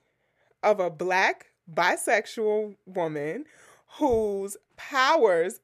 of a black bisexual woman whose powers